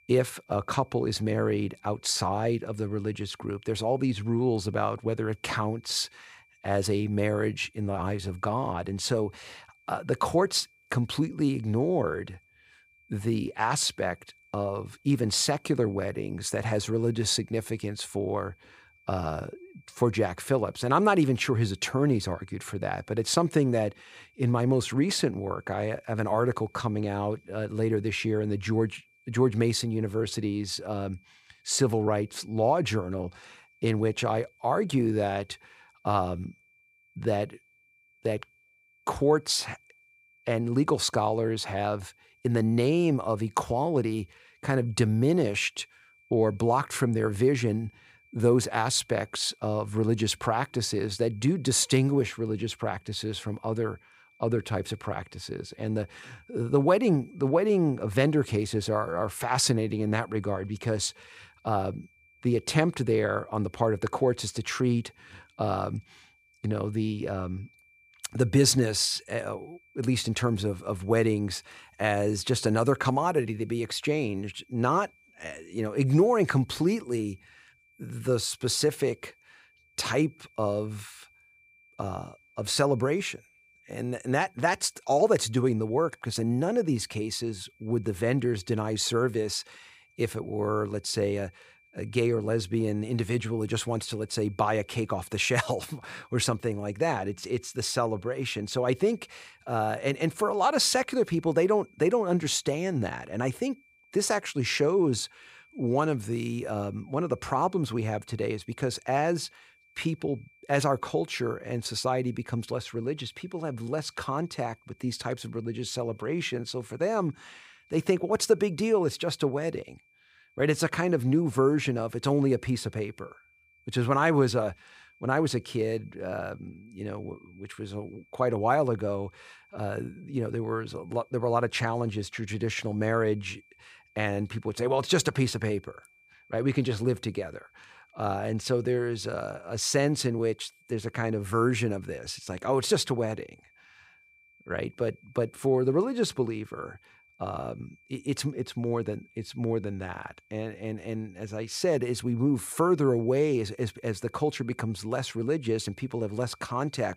if a couple is married outside of the religious group, there's all these rules about whether it counts as a marriage in the eyes of God. And so uh, the courts completely ignored the aspect of even secular weddings that has religious significance for. Uh, for Jack Phillips, and I'm not even sure his attorneys argued for that, but it's something that, in my most recent work, I have an article coming out uh, later this year in the George George Mason University's um, Civil Rights Law Journal, in which I argue that um, that that courts and legal scholars have, in the name of equality, kind of diminished or blocked from their vision. Those aspects of religious practices that do distinguish religious practices from other other types of practices, and the the wedding the wedding vendor cases are, are fascinating in that regard because uh, the attempt there on the part of the courts is to treat um, you know the um, the business uh, at least in terms of, of weddings as just another commodity to be exchanged, not uh, you know ignoring completely the specific type of uh, of celebration and, th- and that that's all that's doing the work because in none of these cases would the vendors deny service if it were let's say a, a gay or lesbian individual who just wants to let's say buy a cake off the shelf or something like that. it's it's the celebration. So I think uh, and, and for a lot of secular people they don't they don't understand that and I think this actually shows, one of the um, one of the problems we have today is because as people as our culture and society becomes less religious, people have less contact with these types of religious celebrations. So for them, they think, well, "What's the big deal? It's just a wedding, right? It's a kind of new version of it's only a piece of paper." Which is when I was a when I was a kid, um, you know, w- which was a, quite a while ago. Uh, you know, there was a lot, there were a lot of challenges to traditional marriage. And people would say, "Well, it's just a piece of paper, right? We can just live together." Uh, and so there's a, a sense in which there's a kind of version of this. It's like, "Oh, it's just a wedding, right?" But but for the religious believer. Um, it, it's it's more than, it's more than that. And, and, and as I said, as we move further away as, as, as the culture becomes less religious and people have less